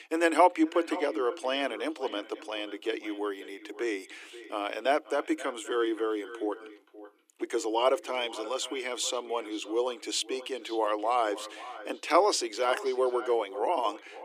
and then help you put together a plan and implement the plan to get you where you need to be. Uh, and that that becomes very very important because a lot of times unless we have someone who's willing to speak into our lives and tell us exactly where we're going wrong,